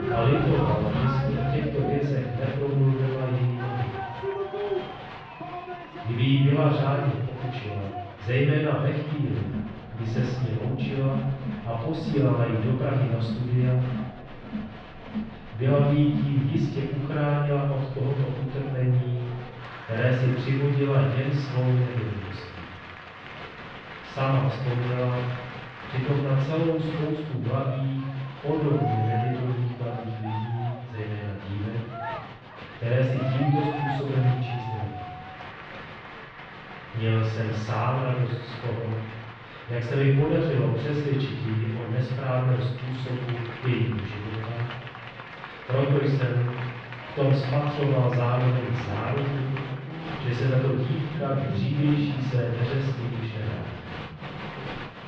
a litovala, že s ní o těchto věcech nepromluvila její maminka. Kdyby jí byla řádně poučila, zejména ve chvíli, kdy se s ní loučila a posílala ji do Prahy na studia, byla by jí tím jistě uchránila od tohoto utrpení, které si přivodila jen svou nevědomostí. Sama vzpomněla, přitom na celou spoustu mladých, podobně nevědomých mladých lidí, zejména dívek, které si tímto způsobem ničí zdraví. Měl jsem sám radost z toho, jak se mi podařilo přesvědčit ji o nesprávném způsobu jejího života, proto jsem v tom spatřoval zároveň záruku, že se tato dívka k dřívější své neřesti již nevrátí.